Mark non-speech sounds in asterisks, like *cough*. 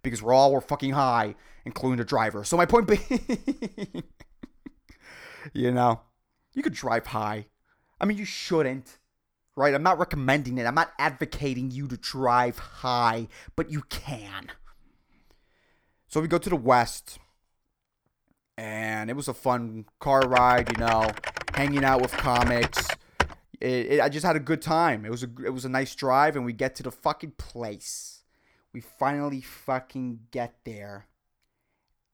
because we're all we're fucking high, including the driver. So, my point being *laughs* you know, you could drive high. I mean, you shouldn't, right? I'm not recommending it. I'm not advocating you to drive high, but you can. So, we go to the West, and it was a fun car ride, you know, hanging out with comics. It, it, I just had a good time. It was a it was a nice drive, and we get to the fucking place. We finally fucking get there,